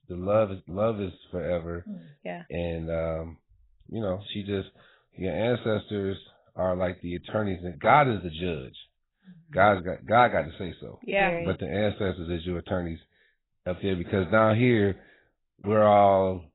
the love is love is forever. Yeah. And um, you know, she just your ancestors are like the attorneys, and God is the judge. Mm-hmm. God's got God got to say so. Yeah. Right. But the ancestors is your attorneys up there because down here we're all